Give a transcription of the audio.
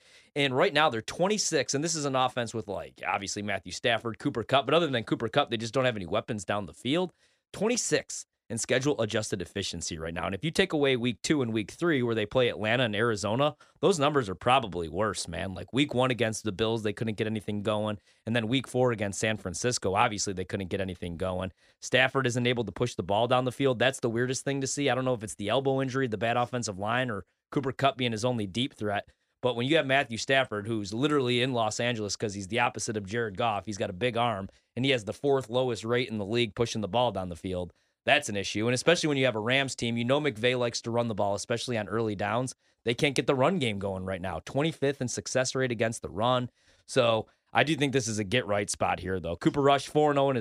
And right now they're 26. And this is an offense with, like, obviously Matthew Stafford, Cooper Cup. But other than Cooper Cup, they just don't have any weapons down the field. 26. And schedule adjusted efficiency right now. And if you take away week two and week three, where they play Atlanta and Arizona, those numbers are probably worse, man. Like week one against the Bills, they couldn't get anything going. And then week four against San Francisco, obviously, they couldn't get anything going. Stafford isn't able to push the ball down the field. That's the weirdest thing to see. I don't know if it's the elbow injury, the bad offensive line, or Cooper Cup being his only deep threat. But when you have Matthew Stafford, who's literally in Los Angeles because he's the opposite of Jared Goff, he's got a big arm and he has the fourth lowest rate in the league pushing the ball down the field. That's an issue. And especially when you have a Rams team, you know McVay likes to run the ball, especially on early downs. They can't get the run game going right now. 25th and success rate against the run. So I do think this is a get right spot here, though. Cooper Rush, 4 0 in